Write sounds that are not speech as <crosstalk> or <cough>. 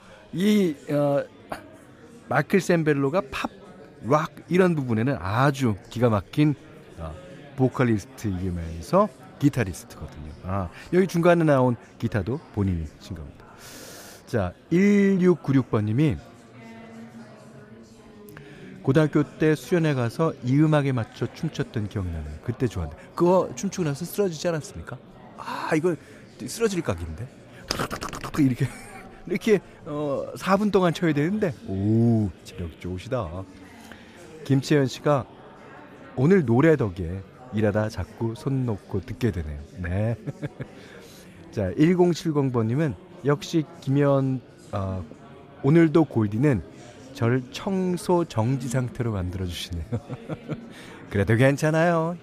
이 어, 마이클 샌벨로가 팝락 이런 부분에는 아주 기가 막힌 어, 보컬리스트이면서 기타리스트거든요 아, 여기 중간에 나온 기타도 본인이 친 겁니다 자, 1696번님이 고등학교 때 수련회 가서 이 음악에 맞춰 춤췄던 기억 나네요 그때 좋아한데 그거 춤추고 나서 쓰러지지 않았습니까 아 이거 쓰러질 각인데 이렇게 이렇게 어 4분동안 쳐야 되는데 오 체력 좋으시다 김채연 씨가 오늘 노래 덕에 일하다 자꾸 손 놓고 듣게 되네요. 네. <laughs> 자, 일공칠공 번님은 역시 김연 어, 오늘도 골디는 저를 청소 정지 상태로 만들어 주시네요. <laughs> 그래도 괜찮아요.